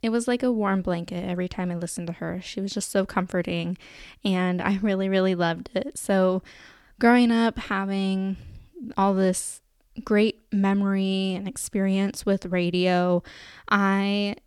it was like a warm blanket every time I listened to her. She was just so comforting. And I really, really loved it. So, growing up having all this great memory and experience with radio, I